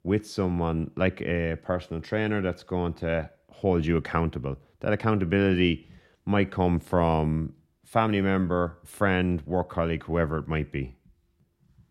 with someone like a personal trainer that's going to hold you accountable that accountability might come from family member friend work colleague whoever it might be